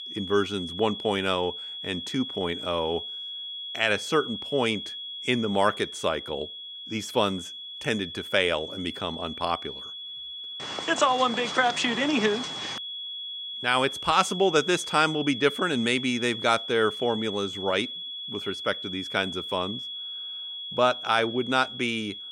in versions 1.0 and 2.0, at a certain point in the market cycle, these funds tended to fail and become unpopular. It's all one big crapshoot, anywho. Now, it's possible that this time will be different and maybe they've got their formulas right with respect to these kinds of funds, but I would not be